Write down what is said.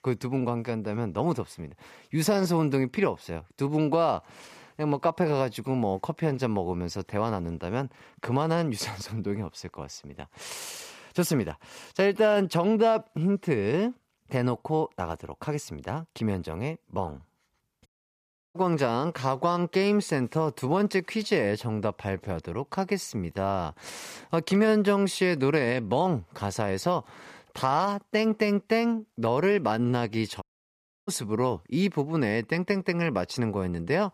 그두 분과 함께 한다면 너무 덥습니다. 유산소 운동이 필요 없어요. 두 분과 그냥 뭐 카페 가가지고 뭐 커피 한잔 먹으면서 대화 나눈다면 그만한 유산소 운동이 없을 것 같습니다. 좋습니다. 자, 일단 정답 힌트 대놓고 나가도록 하겠습니다. 김현정의 멍. 가요광장 가광게임센터 두 번째 퀴즈에 정답 발표하도록 하겠습니다. 김현정 씨의 노래 멍 가사에서 다 땡땡땡 너를 만나기 전에 모습으로 이 부분에 땡땡땡을 맞치는 거였는데요.